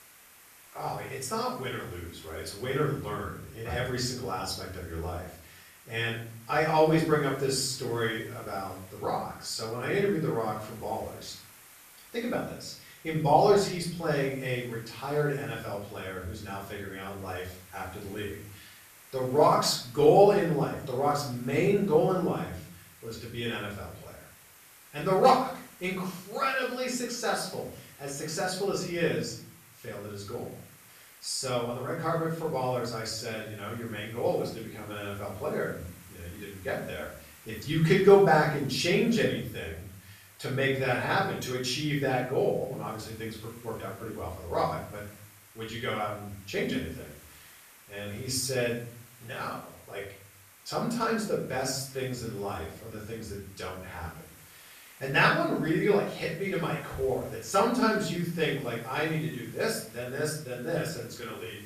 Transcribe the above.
Oh, it's not win or lose, right? It's win or learn in every single aspect of your life. And I always bring up this story about the rock. So when I interviewed the rock for ballers, Think about this. In Ballers he's playing a retired NFL player who's now figuring out life after the league. The rock's goal in life, the rock's main goal in life was to be an NFL player. And the rock, incredibly successful as successful as he is, failed at his goal. So on the red carpet for Ballers I said, you know, your main goal was to become an NFL player and you know you didn't get there. If you could go back and change anything, to make that happen to achieve that goal and obviously things pr- worked out pretty well for the rock but would you go out and change anything and he said no like sometimes the best things in life are the things that don't happen and that one really like hit me to my core that sometimes you think like I need to do this then this then this and it's going to lead